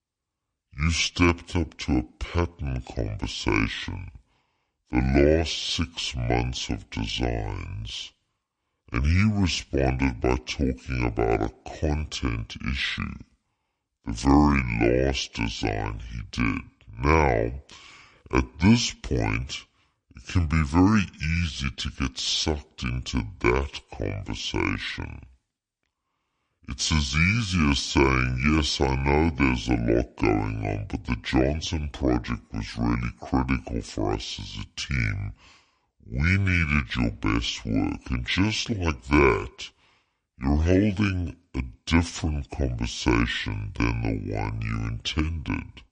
You stepped up to a pattern conversation, the last six months of designs, and he responded by talking about a content issue, the very last design he did. Now, at this point, it can be very easy to get sucked into that conversation. It's as easy as saying, Yes, I know there's a lot going on, but the Johnson project was really critical for us as a team. We needed your best work. And just like that, you're holding a different conversation than the one you intended.